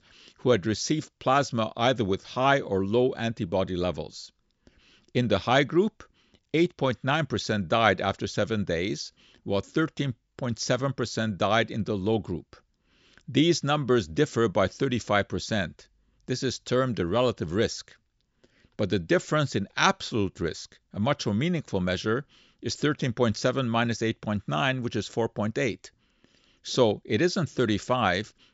who had received plasma either with high or low antibody levels. In the high group, 8.9% died after seven days, while 13.7% died in the low group. These numbers differ by 35%. This is termed the relative risk. But the difference in absolute risk, a much more meaningful measure, is 13.7 minus 8.9, which is 4.8. So, it isn't 35,